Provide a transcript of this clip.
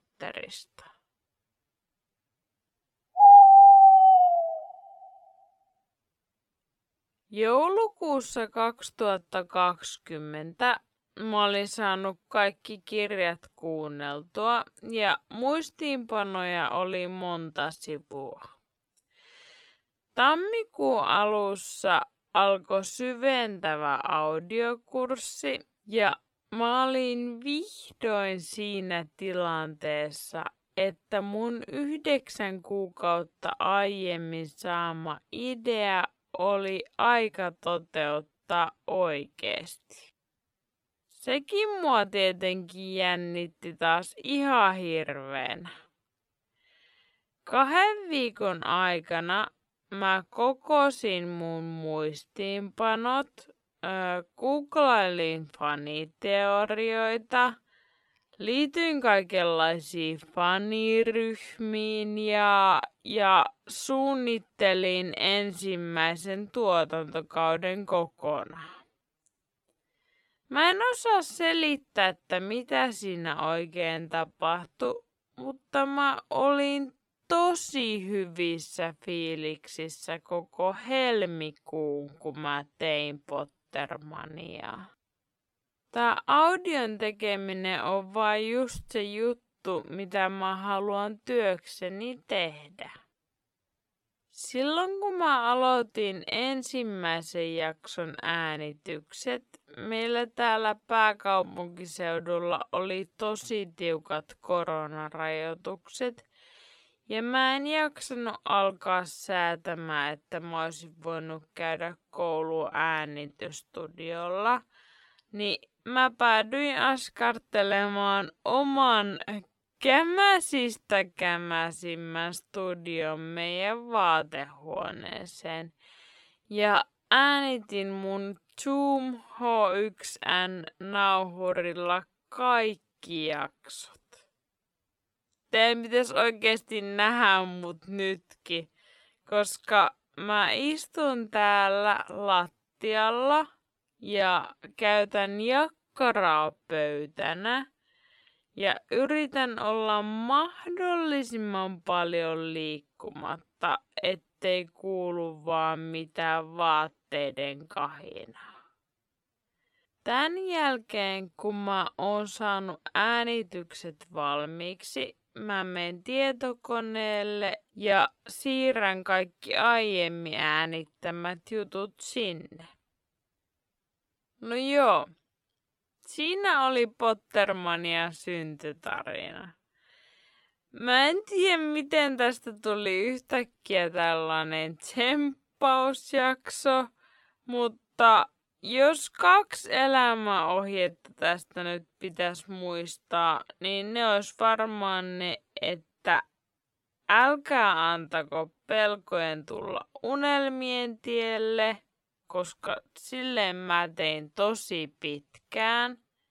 Joulukuussa 2020 mä olin saanut kaikki kirjat kuunneltua ja muistiinpanoja oli monta sivua. Tammikuun alussa alkoi syventävä audiokurssi ja mä olin vihdoin siinä tilanteessa, että mun yhdeksän kuukautta aiemmin saama idea oli aika toteuttaa oikeasti. Sekin mua tietenkin jännitti taas ihan hirveänä. Kahden viikon aikana mä kokosin mun muistiinpanot, äh, googlailin faniteorioita, liityin kaikenlaisiin faniryhmiin ja, ja suunnittelin ensimmäisen tuotantokauden kokonaan. Mä en osaa selittää, että mitä siinä oikein tapahtui, mutta mä olin tosi hyvissä fiiliksissä koko helmikuun, kun mä tein Pottermaniaa. Tää audion tekeminen on vain just se juttu, mitä mä haluan työkseni tehdä. Silloin kun mä aloitin ensimmäisen jakson äänitykset, meillä täällä pääkaupunkiseudulla oli tosi tiukat koronarajoitukset ja mä en jaksanut alkaa säätämään, että mä olisin voinut käydä koulu äänitystudiolla, niin mä päädyin askartelemaan oman kämäisistä kämäsimmän studion meidän vaatehuoneeseen ja äänitin mun Zoom H1N nauhurilla kaikki jaksot. Te ei pitäisi oikeasti nähdä mut nytkin, koska mä istun täällä lattialla ja käytän jakkaraa pöytänä, ja yritän olla mahdollisimman paljon liikkumatta, ettei kuulu vaan mitään vaatteiden kahinaa. Tämän jälkeen, kun mä oon saanut äänitykset valmiiksi, mä menen tietokoneelle ja siirrän kaikki aiemmin äänittämät jutut sinne. No joo, siinä oli Pottermania syntetarina. Mä en tiedä, miten tästä tuli yhtäkkiä tällainen tsemppausjakso, mutta jos kaksi elämäohjetta tästä nyt pitäisi muistaa, niin ne olisi varmaan ne, että älkää antako pelkojen tulla unelmien tielle, koska silleen mä tein tosi pitkään,